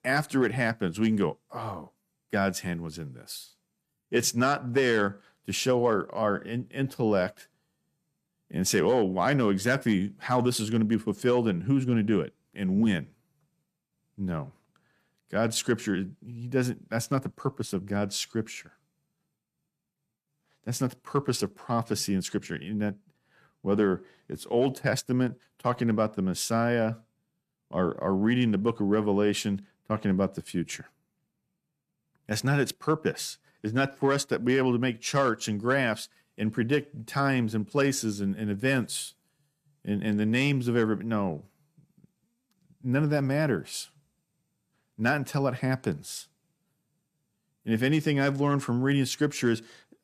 after it happens, we can go, "Oh, God's hand was in this." It's not there to show our our in, intellect and say, "Oh, well, I know exactly how this is going to be fulfilled and who's going to do it and when." No god's scripture he doesn't. that's not the purpose of god's scripture that's not the purpose of prophecy in scripture in that, whether it's old testament talking about the messiah or, or reading the book of revelation talking about the future that's not its purpose it's not for us to be able to make charts and graphs and predict times and places and, and events and, and the names of everybody no none of that matters not until it happens. And if anything I've learned from reading scripture is